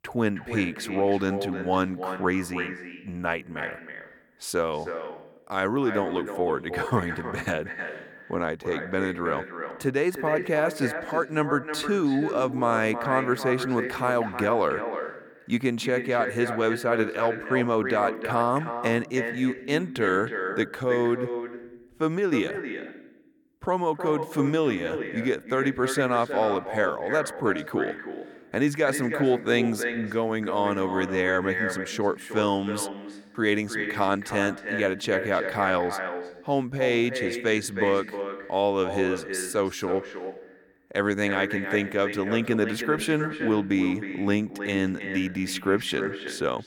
Twin Peaks rolled into one crazy nightmare. So I really don't look forward to going to bed when I take Benadryl. Today's podcast is part number two of my conversation with Kyle Geller. You can check out his website at lprimo.com. And if you enter the code FAMILIA, Promo code FAMILIA, you get 30% off all apparel. That's pretty cool. And he's got some cool things going on over there, making some short films, creating some content. You got to check out Kyle's homepage, his Facebook, all of his social. Everything I can think of to link in the description will be linked in the description. So